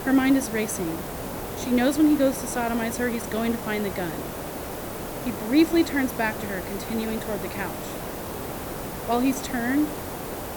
Her mind is racing. She knows when he goes to sodomize her, he's going to find the gun. He briefly turns back to her, continuing toward the couch. While he's turned,